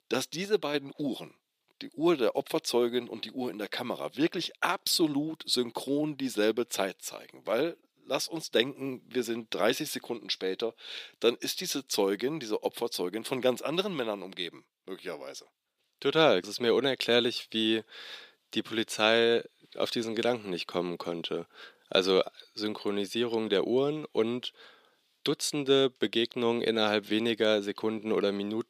dass diese beiden Uhren, die Uhr der Opferzeugin und die Uhr in der Kamera wirklich absolut synchron dieselbe Zeit zeigen, weil Lass uns denken, wir sind 30 Sekunden später, dann ist diese Zeugin, diese Opferzeugin von ganz anderen Männern umgeben, möglicherweise. Total. Es ist mir unerklärlich, wie die Polizei auf diesen Gedanken nicht kommen konnte. Also Synchronisierung der Uhren und. Dutzende Begegnungen innerhalb weniger Sekunden oder